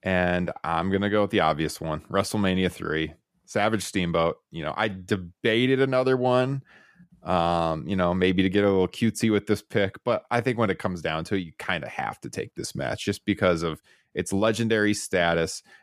and I'm going to go with the obvious one WrestleMania 3, Savage Steamboat. You know, I debated another one, um, you know, maybe to get a little cutesy with this pick. But I think when it comes down to it, you kind of have to take this match just because of its legendary status.